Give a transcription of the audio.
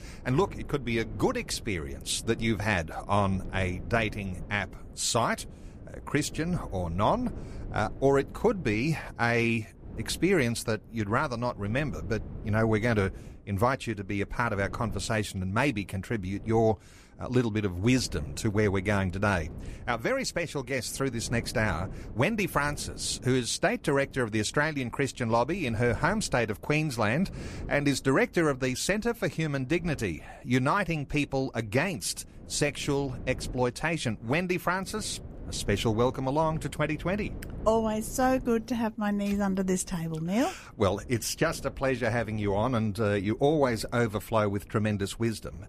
and look, it could be a good experience that you've had on a dating app site, Christian or non, uh, or it could be a Experience that you'd rather not remember, but you know, we're going to invite you to be a part of our conversation and maybe contribute your uh, little bit of wisdom to where we're going today. Our very special guest through this next hour, Wendy Francis, who is State Director of the Australian Christian Lobby in her home state of Queensland and is Director of the Centre for Human Dignity, uniting people against sexual exploitation. Wendy Francis, a special welcome along to 2020 always so good to have my knees under this table now well it's just a pleasure having you on and uh, you always overflow with tremendous wisdom